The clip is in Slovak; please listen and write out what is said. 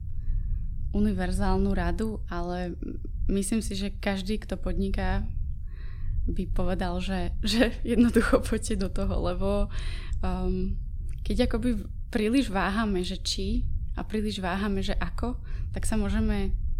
univerzálnu radu, ale myslím si, že každý, kto podniká by povedal, že, že jednoducho poďte do toho. Lebo um, keď akoby príliš váhame, že či a príliš váhame, že ako, tak sa môžeme